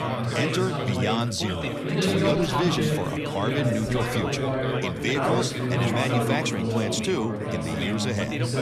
Enter Beyond Zero Toyota's vision for a carbon neutral future. In vehicles and in manufacturing plants, too, in the years ahead.